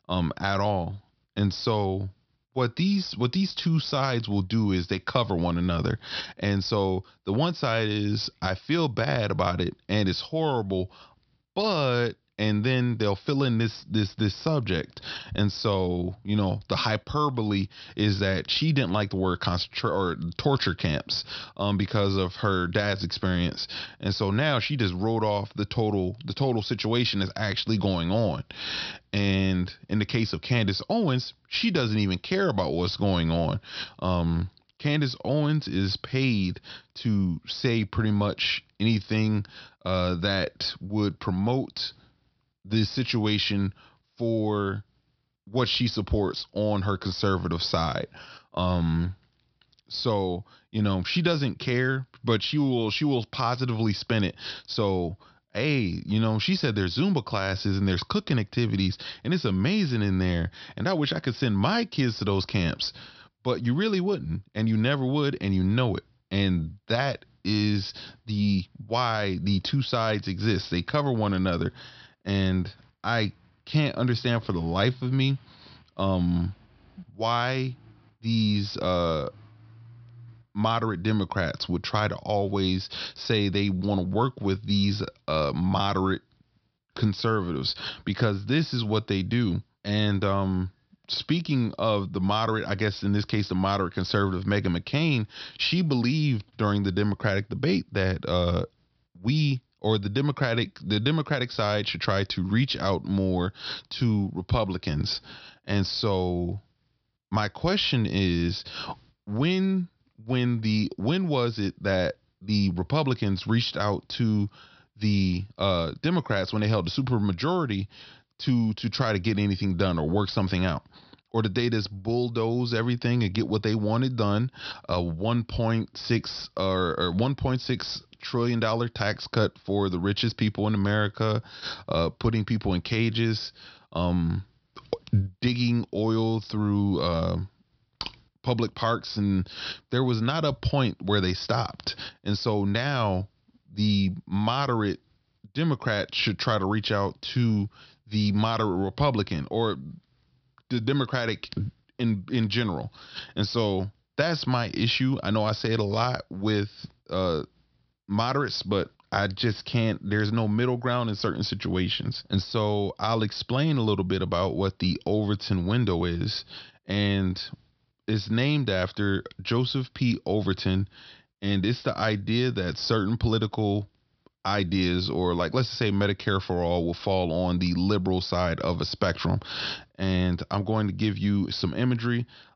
um, at all. And so, what these what these two sides will do is they cover one another. And so, the one side is, I feel bad about it, and it's horrible, but. And then they'll fill in this this this subject, and so you know the hyperbole is that she didn't like the word concentra- or "torture camps" um, because of her dad's experience, and so now she just wrote off the total the total situation that's actually going on. And in the case of Candace Owens, she doesn't even care about what's going on. Um, Candace Owens is paid to say pretty much anything uh, that would promote the situation for what she supports on her conservative side. Um, so, you know, she doesn't care, but she will she will positively spin it. So hey, you know, she said there's Zumba classes and there's cooking activities and it's amazing in there. And I wish I could send my kids to those camps, but you really wouldn't and you never would and you know it. And that is the why the two sides exist. They cover one another and i can't understand for the life of me um, why these uh, moderate democrats would try to always say they want to work with these uh, moderate conservatives because this is what they do and um, speaking of the moderate i guess in this case the moderate conservative megan mccain she believed during the democratic debate that uh, we or the democratic the democratic side should try to reach out more to Republicans, and so my question is, when when the when was it that the Republicans reached out to the uh, Democrats when they held the super majority to, to try to get anything done or work something out, or did they just bulldoze everything and get what they wanted done? A uh, one point six or, or one point six trillion dollar tax cut for the richest people in America, uh putting people in cages, um digging oil through uh public parks and there was not a point where they stopped. And so now the moderate democrat should try to reach out to the moderate republican or the democratic in in general. And so that's my issue. I know I say it a lot with uh moderates but I just can't there's no middle ground in certain situations and so I'll explain a little bit about what the Overton window is and it's named after Joseph P Overton and it's the idea that certain political ideas or like let's say medicare for all will fall on the liberal side of a spectrum and I'm going to give you some imagery